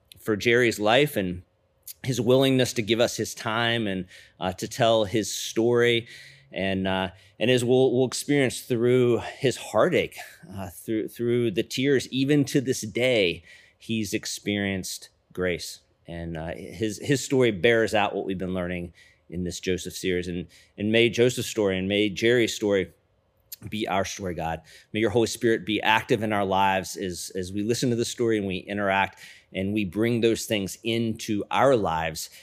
for Jerry's life and his willingness to give us his time and uh, to tell his story. And uh, and as we'll will experience through his heartache, uh, through through the tears, even to this day, he's experienced grace. And uh, his his story bears out what we've been learning in this Joseph series. and And may Joseph's story and may Jerry's story. Be our story, God. May your Holy Spirit be active in our lives as, as we listen to the story and we interact and we bring those things into our lives